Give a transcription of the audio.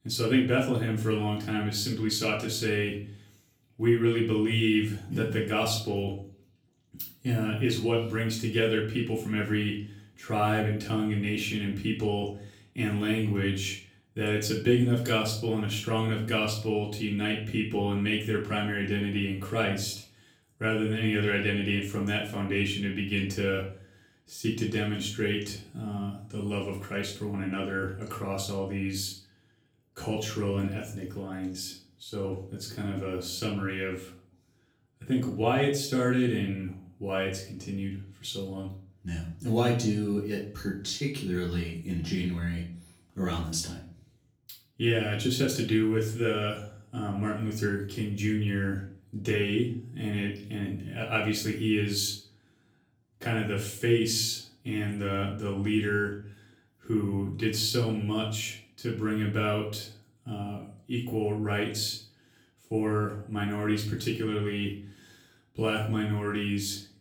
And so I think Bethlehem, for a long time, has simply sought to say, We really believe that the gospel uh, is what brings together people from every tribe and tongue and nation and people and language, that it's a big enough gospel and a strong enough gospel to unite people and make their primary identity in Christ rather than any other identity. And from that foundation to begin to seek to demonstrate uh, the love of christ for one another across all these cultural and ethnic lines so that's kind of a summary of i think why it started and why it's continued for so long yeah and why do it particularly in january around this time yeah it just has to do with the uh, martin luther king jr day and it and obviously he is kind of the face and uh, the leader who did so much to bring about uh, equal rights for minorities, particularly black minorities